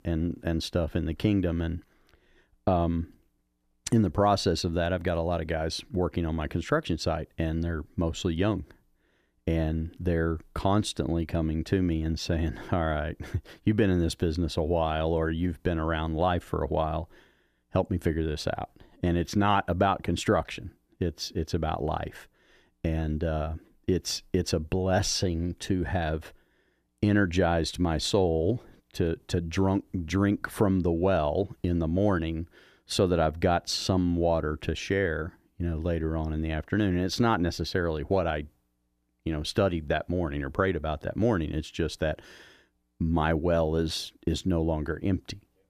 and, and stuff in the kingdom and um, in the process of that i've got a lot of guys working on my construction site and they're mostly young and they're constantly coming to me and saying, "All right, you've been in this business a while, or you've been around life for a while. Help me figure this out." And it's not about construction; it's it's about life, and uh, it's it's a blessing to have energized my soul to to drunk drink from the well in the morning, so that I've got some water to share, you know, later on in the afternoon. And it's not necessarily what I. You know, studied that morning or prayed about that morning. It's just that my well is is no longer empty.